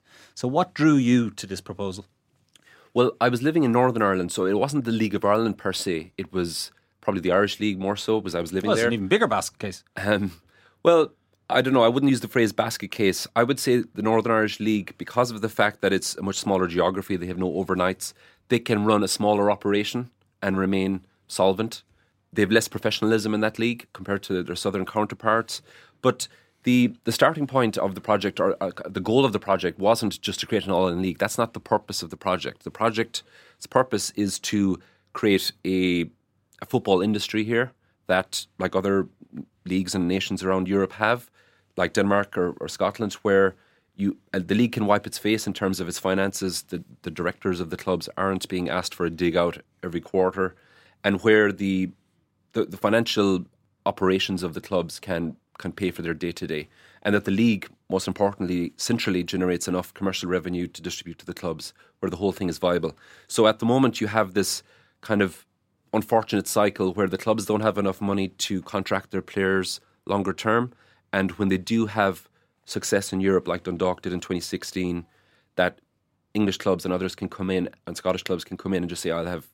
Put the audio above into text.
So what drew you to this proposal? Well, I was living in Northern Ireland, so it wasn't the League of Ireland per se. It was probably the Irish League more so, because I was living well, there. It an even bigger basket case. Um, well, I don't know. I wouldn't use the phrase basket case. I would say the Northern Irish League, because of the fact that it's a much smaller geography, they have no overnights, they can run a smaller operation and remain solvent. They've less professionalism in that league compared to their southern counterparts, but the the starting point of the project or uh, the goal of the project wasn't just to create an all-in league. That's not the purpose of the project. The project's purpose is to create a, a football industry here that, like other leagues and nations around Europe, have like Denmark or or Scotland, where you uh, the league can wipe its face in terms of its finances. The the directors of the clubs aren't being asked for a dig out every quarter, and where the the financial operations of the clubs can, can pay for their day to day. And that the league, most importantly, centrally generates enough commercial revenue to distribute to the clubs where the whole thing is viable. So at the moment, you have this kind of unfortunate cycle where the clubs don't have enough money to contract their players longer term. And when they do have success in Europe, like Dundalk did in 2016, that English clubs and others can come in and Scottish clubs can come in and just say, I'll have